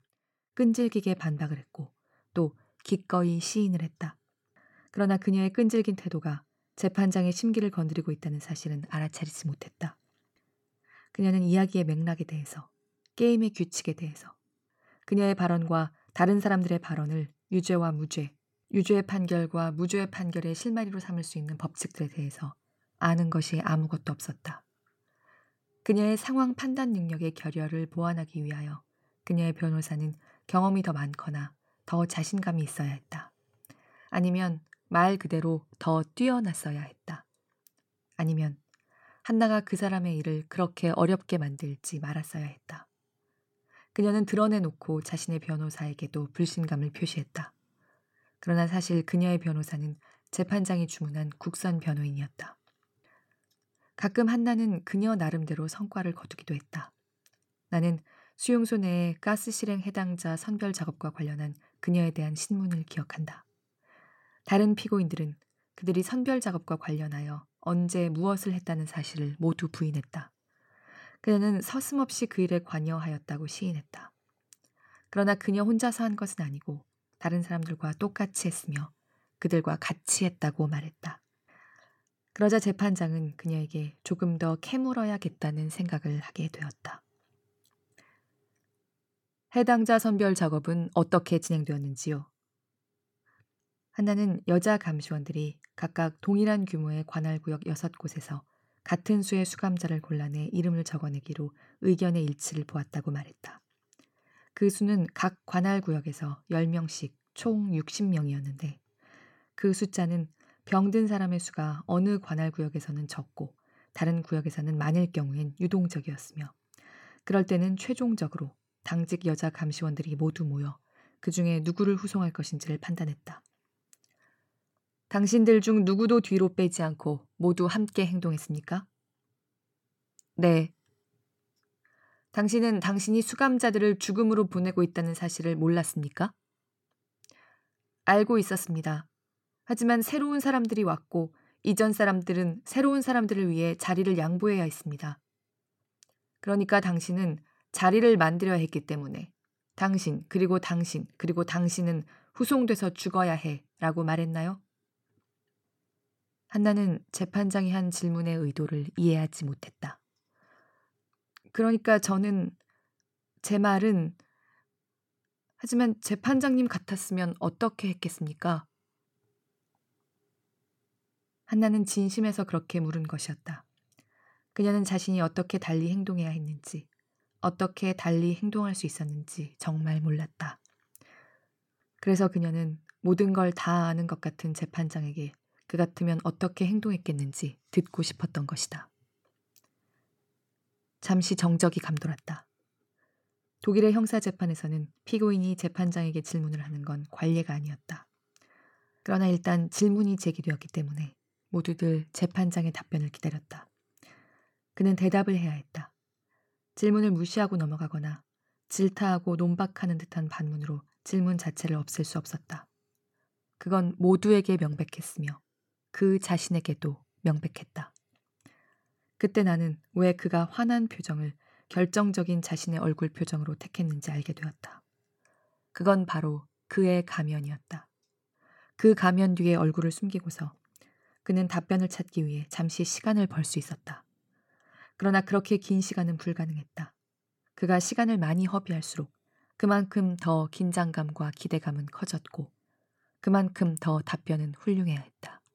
끈질기게 반박을 했고, 또 기꺼이 시인을 했다. 그러나 그녀의 끈질긴 태도가 재판장의 심기를 건드리고 있다는 사실은 알아차리지 못했다. 그녀는 이야기의 맥락에 대해서, 게임의 규칙에 대해서, 그녀의 발언과 다른 사람들의 발언을 유죄와 무죄, 유죄의 판결과 무죄의 판결의 실마리로 삼을 수 있는 법칙들에 대해서 아는 것이 아무것도 없었다. 그녀의 상황 판단 능력의 결여를 보완하기 위하여 그녀의 변호사는 경험이 더 많거나 더 자신감이 있어야 했다. 아니면 말 그대로 더 뛰어났어야 했다. 아니면, 한나가 그 사람의 일을 그렇게 어렵게 만들지 말았어야 했다. 그녀는 드러내놓고 자신의 변호사에게도 불신감을 표시했다. 그러나 사실 그녀의 변호사는 재판장이 주문한 국선 변호인이었다. 가끔 한나는 그녀 나름대로 성과를 거두기도 했다. 나는 수용소 내에 가스 실행 해당자 선별 작업과 관련한 그녀에 대한 신문을 기억한다. 다른 피고인들은 그들이 선별 작업과 관련하여 언제 무엇을 했다는 사실을 모두 부인했다. 그녀는 서슴없이 그 일에 관여하였다고 시인했다. 그러나 그녀 혼자서 한 것은 아니고 다른 사람들과 똑같이 했으며 그들과 같이 했다고 말했다. 그러자 재판장은 그녀에게 조금 더 캐물어야겠다는 생각을 하게 되었다. 해당자 선별 작업은 어떻게 진행되었는지요? 한나는 여자 감시원들이 각각 동일한 규모의 관할 구역 6곳에서 같은 수의 수감자를 골라내 이름을 적어내기로 의견의 일치를 보았다고 말했다. 그 수는 각 관할 구역에서 10명씩 총 60명이었는데 그 숫자는 병든 사람의 수가 어느 관할 구역에서는 적고 다른 구역에서는 많을 경우엔 유동적이었으며 그럴 때는 최종적으로 당직 여자 감시원들이 모두 모여 그 중에 누구를 후송할 것인지를 판단했다. 당신들 중 누구도 뒤로 빼지 않고 모두 함께 행동했습니까? 네. 당신은 당신이 수감자들을 죽음으로 보내고 있다는 사실을 몰랐습니까? 알고 있었습니다. 하지만 새로운 사람들이 왔고 이전 사람들은 새로운 사람들을 위해 자리를 양보해야 했습니다. 그러니까 당신은 자리를 만들어야 했기 때문에 당신, 그리고 당신, 그리고 당신은 후송돼서 죽어야 해 라고 말했나요? 한나는 재판장이 한 질문의 의도를 이해하지 못했다. 그러니까 저는, 제 말은, 하지만 재판장님 같았으면 어떻게 했겠습니까? 한나는 진심에서 그렇게 물은 것이었다. 그녀는 자신이 어떻게 달리 행동해야 했는지, 어떻게 달리 행동할 수 있었는지 정말 몰랐다. 그래서 그녀는 모든 걸다 아는 것 같은 재판장에게 그 같으면 어떻게 행동했겠는지 듣고 싶었던 것이다. 잠시 정적이 감돌았다. 독일의 형사 재판에서는 피고인이 재판장에게 질문을 하는 건 관례가 아니었다. 그러나 일단 질문이 제기되었기 때문에 모두들 재판장의 답변을 기다렸다. 그는 대답을 해야 했다. 질문을 무시하고 넘어가거나 질타하고 논박하는 듯한 반문으로 질문 자체를 없앨 수 없었다. 그건 모두에게 명백했으며. 그 자신에게도 명백했다. 그때 나는 왜 그가 화난 표정을 결정적인 자신의 얼굴 표정으로 택했는지 알게 되었다. 그건 바로 그의 가면이었다. 그 가면 뒤에 얼굴을 숨기고서 그는 답변을 찾기 위해 잠시 시간을 벌수 있었다. 그러나 그렇게 긴 시간은 불가능했다. 그가 시간을 많이 허비할수록 그만큼 더 긴장감과 기대감은 커졌고 그만큼 더 답변은 훌륭해야 했다.